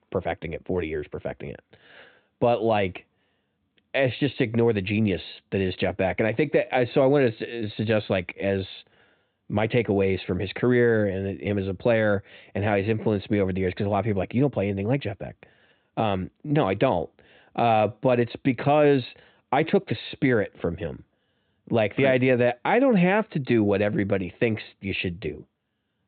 perfecting it, 40 years perfecting it. But like, it's just ignore the genius that is Jeff Beck. And I think that, I, so I want to suggest like as my takeaways from his career and him as a player and how he's influenced me over the years, because a lot of people are like, you don't play anything like Jeff Beck. Um, no, I don't. Uh, but it's because I took the spirit from him. Like the right. idea that I don't have to do what everybody thinks you should do.